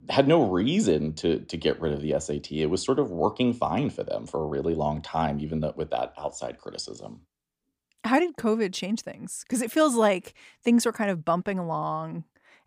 had no reason to to get rid of the SAT it was sort of working fine for them for a really long time even though with that outside criticism how did covid change things cuz it feels like things were kind of bumping along